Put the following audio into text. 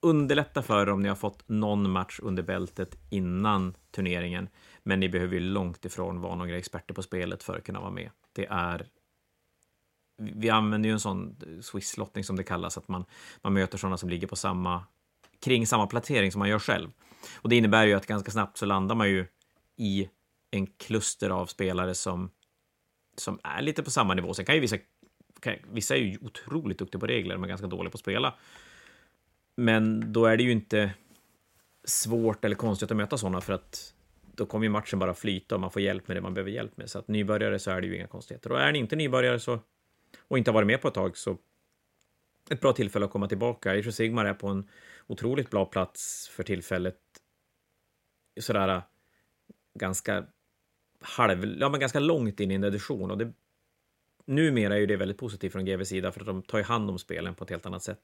underlättar för er om ni har fått någon match under bältet innan turneringen, men ni behöver ju långt ifrån vara några experter på spelet för att kunna vara med. Det är, Vi använder ju en sån swiss slottning som det kallas, att man, man möter sådana som ligger på samma kring samma platering som man gör själv. Och det innebär ju att ganska snabbt så landar man ju i en kluster av spelare som som är lite på samma nivå. Sen kan ju vissa, kan, vissa är ju otroligt duktiga på regler, men ganska dåliga på att spela. Men då är det ju inte svårt eller konstigt att möta sådana för att då kommer ju matchen bara flyta och man får hjälp med det man behöver hjälp med. Så att nybörjare så är det ju inga konstigheter. Och är ni inte nybörjare så och inte har varit med på ett tag så ett bra tillfälle att komma tillbaka. i Sigma Sigmar är på en otroligt bra plats för tillfället. Så där ganska har ja men ganska långt in i en edition och det... Numera är ju det väldigt positivt från GWs sida för att de tar i hand om spelen på ett helt annat sätt